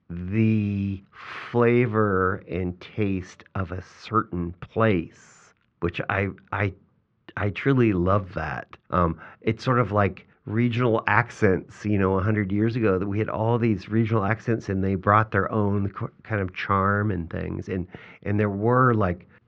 the flavor and taste of a certain place, which I I I truly love. That um, it's sort of like regional accents, you know. hundred years ago, that we had all these regional accents, and they brought their own kind of charm and things. And and there were like